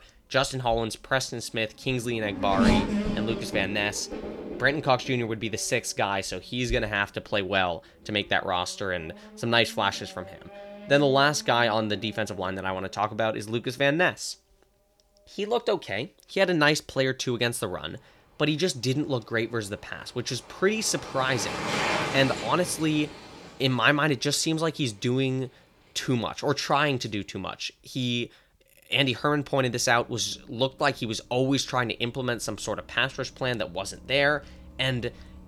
Justin Hollins, Preston Smith, Kingsley and Agbari, and Lucas Van Ness brenton cox jr would be the sixth guy so he's going to have to play well to make that roster and some nice flashes from him then the last guy on the defensive line that i want to talk about is lucas van ness he looked okay he had a nice play or two against the run but he just didn't look great versus the pass which is pretty surprising and honestly in my mind it just seems like he's doing too much or trying to do too much he Andy Herman pointed this out was looked like he was always trying to implement some sort of pass rush plan that wasn't there. And